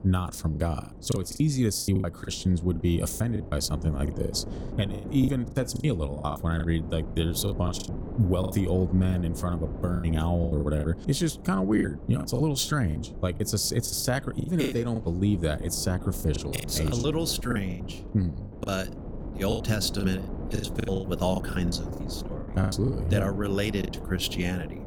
not from god so it's easy to see why christians would be offended by something like this and it even sets me a little off when i read like there's a bunch of wealthy old men in front of a burning owl or whatever it's just kind of weird you know it's a little strange like it's a it's a sacrifice even if it, they don't believe that it's sacrificial it's a little strange hmm. but the old testament is filled with all kinds of these stories absolutely that yeah. are related to christianity